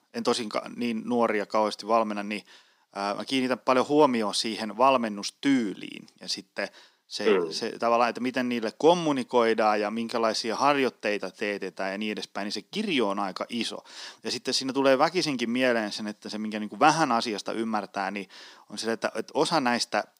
en tosin niin nuoria kauheasti valmenna, niin kiinnitän paljon huomioon siihen valmennustyyliin. Ja sitten se, mm. se tavallaan, että miten niille kommunikoidaan ja minkälaisia harjoitteita teetetään ja niin edespäin, niin se kirjo on aika iso. Ja sitten siinä tulee väkisinkin mieleen sen, että se, minkä niin kuin vähän asiasta ymmärtää, niin on se, että osa näistä